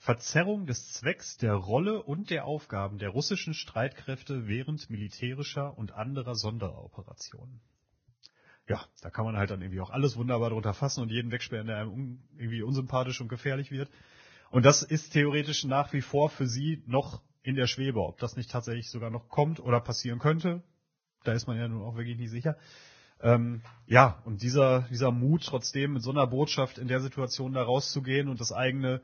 Verzerrung des Zwecks, der Rolle und der Aufgaben der russischen Streitkräfte während militärischer und anderer Sonderoperationen. Ja, da kann man halt dann irgendwie auch alles wunderbar drunter fassen und jeden wegsperren, der einem un- irgendwie unsympathisch und gefährlich wird. Und das ist theoretisch nach wie vor für sie noch in der Schwebe, ob das nicht tatsächlich sogar noch kommt oder passieren könnte, da ist man ja nun auch wirklich nicht sicher. Ähm, ja, und dieser, dieser Mut trotzdem mit so einer Botschaft in der Situation da rauszugehen und das eigene